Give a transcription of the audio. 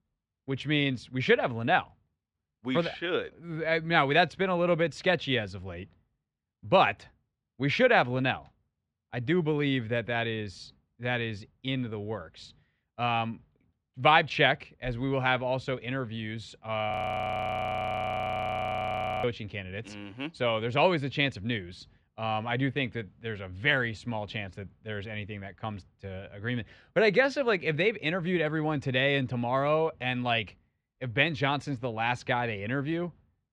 which means we should have Linnell. We the- should. Now that's been a little bit sketchy as of late, but we should have Linnell. I do believe that that is that is in the works. Um, vibe check, as we will have also interviews. Uh, coaching candidates. Mm-hmm. So there's always a chance of news. Um I do think that there's a very small chance that there's anything that comes to agreement. But I guess if like if they've interviewed everyone today and tomorrow and like if Ben Johnson's the last guy they interview